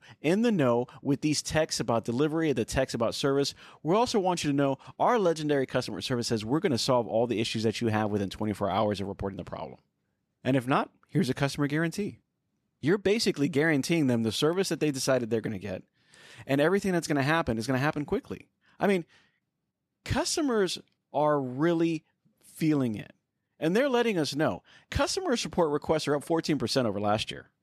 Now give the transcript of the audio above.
in the know with these texts about delivery, the texts about service. We also want you to know our legendary customer service says we're going to solve all the issues that you have within 24 hours of reporting the problem. And if not, here's a customer guarantee. You're basically guaranteeing them the service that they decided they're going to get and everything that's going to happen is going to happen quickly. I mean, Customers are really feeling it and they're letting us know. Customer support requests are up 14% over last year,